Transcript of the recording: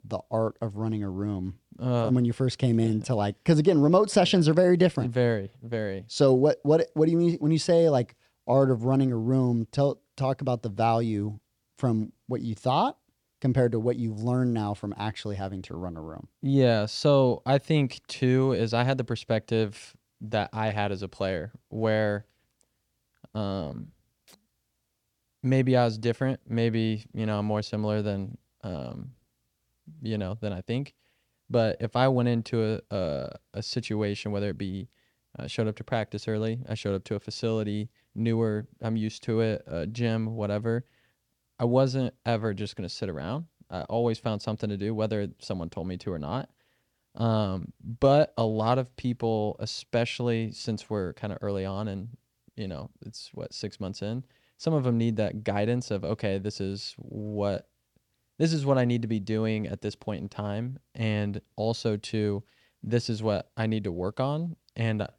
the art of running a room uh, from when you first came in to like cuz again remote sessions are very different very very so what what what do you mean when you say like art of running a room tell, talk about the value from what you thought compared to what you've learned now from actually having to run a room yeah so i think too is i had the perspective that i had as a player where um maybe I was different maybe you know more similar than um you know than I think but if I went into a, a a situation whether it be I showed up to practice early I showed up to a facility newer I'm used to it a gym whatever I wasn't ever just going to sit around I always found something to do whether someone told me to or not um but a lot of people especially since we're kind of early on and you know it's what 6 months in some of them need that guidance of okay this is what this is what i need to be doing at this point in time and also to this is what i need to work on and